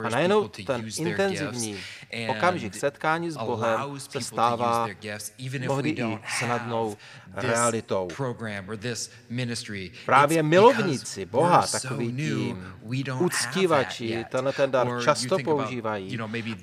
A najednou ten intenzivní okamžik setkání s Bohem se stává mnohdy i snadnou realitou. Právě milovníci Boha, takoví ti uctívači, tenhle ten dar často používají